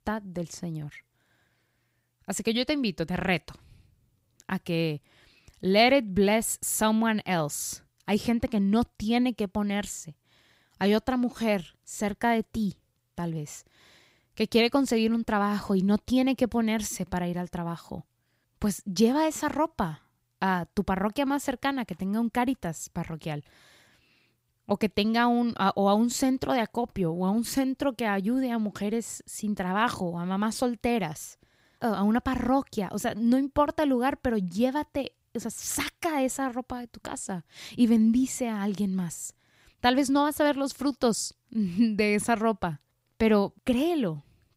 del Señor. Así que yo te invito, te reto a que let it bless someone else. Hay gente que no tiene que ponerse, hay otra mujer cerca de ti, tal vez, que quiere conseguir un trabajo y no tiene que ponerse para ir al trabajo, pues lleva esa ropa a tu parroquia más cercana que tenga un Cáritas parroquial o que tenga un a, o a un centro de acopio o a un centro que ayude a mujeres sin trabajo, a mamás solteras, a una parroquia, o sea, no importa el lugar, pero llévate. O sea, saca esa ropa de tu casa y bendice a alguien más. Tal vez no vas a ver los frutos de esa ropa, pero créelo